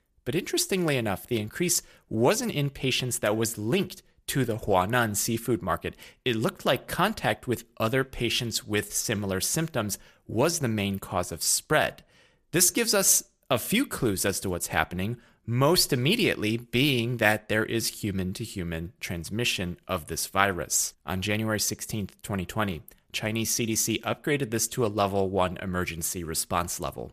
But interestingly enough, the increase wasn't in patients that was linked to the Huanan seafood market. It looked like contact with other patients with similar symptoms was the main cause of spread. This gives us a few clues as to what's happening most immediately being that there is human-to-human transmission of this virus on january 16 2020 chinese cdc upgraded this to a level 1 emergency response level